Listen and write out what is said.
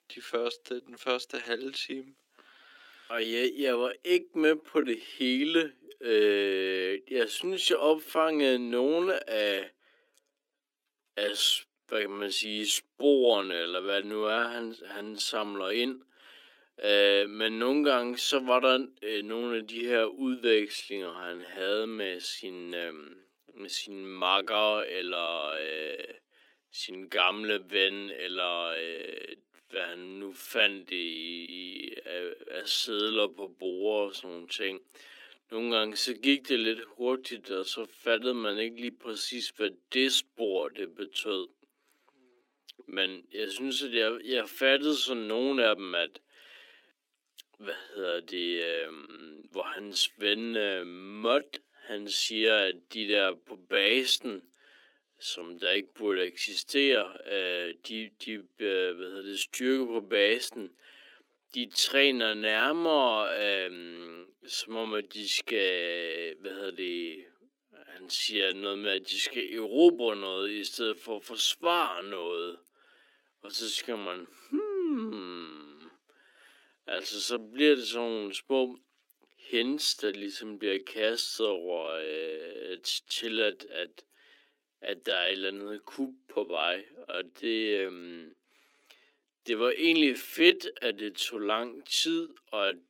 de første den første halvtim og jeg, jeg var ikke med på det hele jeg synes jeg opfangede nogle af, af hvad kan man sige, sporene eller hvad det nu er han, han samler ind men nogle gange så var der nogle af de her udvekslinger han havde med sin med sin makker, eller sin gamle ven, eller øh, hvad han nu fandt i, i af sædler på bordet og sådan noget ting. Nogle gange så gik det lidt hurtigt, og så fattede man ikke lige præcis, hvad det spor det betød. Men jeg synes, at jeg, jeg fattede sådan nogle af dem, at, hvad hedder det, øh, hvor hans ven uh, Mott, han siger, at de der på basen, som der ikke burde eksistere, øh, de, de øh, hvad hedder det, styrker på basen, de træner nærmere, øh, som om, at de skal, hvad hedder det, han siger noget med, at de skal erobre noget, i stedet for at forsvare noget. Og så skal man, hmm, altså så bliver det sådan nogle små hens, der ligesom bliver kastet over øh, til, at, at, at der er et eller andet kub på vej. Og det øh, det var egentlig fedt, at det tog lang tid, og at